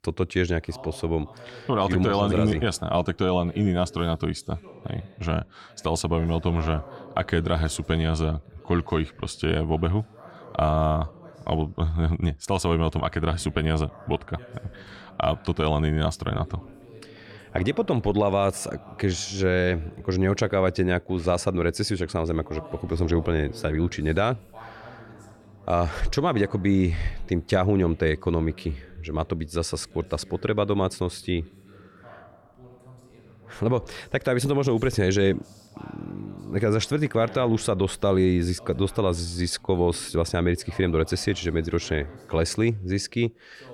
toto tiež nejakým spôsobom... No, ale tak to je len iný, jasné, ale tak to je len iný nástroj na to isté. Hej. Že stále sa bavíme o tom, že aké drahé sú peniaze, koľko ich proste je v obehu. A, alebo, nie, sa bavíme o tom, aké drahé sú peniaze, bodka. Hej. A toto je len iný nástroj na to. A kde potom podľa vás, keďže akože neočakávate nejakú zásadnú recesiu, však samozrejme, akože pochopil som, že úplne sa vylúčiť nedá. A čo má byť akoby tým ťahuňom tej ekonomiky? Že má to byť zasa skôr tá spotreba domácnosti, lebo tak, aby som to možno upresnil, že nekaz, za štvrtý kvartál už sa dostali, dostala ziskovosť vlastne amerických firm do recesie, čiže medziročne klesli zisky